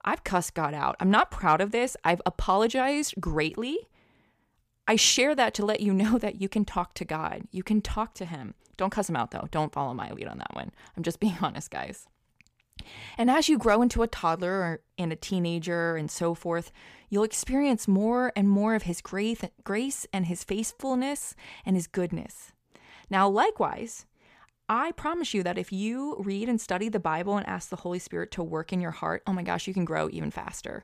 I've cussed God out. I'm not proud of this. I've apologized greatly. I share that to let you know that you can talk to God, you can talk to him. Don't cuss him out, though. Don't follow my lead on that one. I'm just being honest, guys. And as you grow into a toddler and a teenager and so forth, you'll experience more and more of his grace and his faithfulness and his goodness. Now, likewise, I promise you that if you read and study the Bible and ask the Holy Spirit to work in your heart, oh my gosh, you can grow even faster.